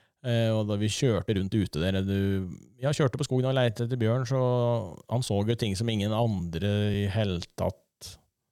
og og og vi kjørte kjørte kjørte rundt ute ute der, jeg kjørte på skogen og leite etter Bjørn, så han så så så ting som ingen andre i helt tatt